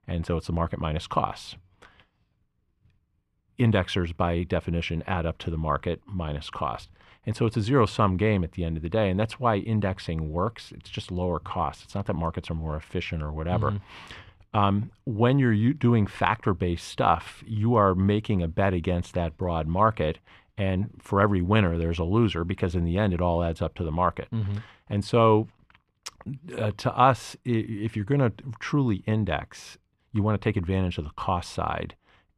and so it's a market minus costs. Indexers, by definition, add up to the market minus cost. And so it's a zero sum game at the end of the day. And that's why indexing works. It's just lower cost. It's not that markets are more efficient or whatever. Mm-hmm. Um, when you're u- doing factor based stuff, you are making a bet against that broad market. And for every winner, there's a loser because in the end, it all adds up to the market. Mm-hmm. And so uh, to us, if you're going to truly index, you want to take advantage of the cost side.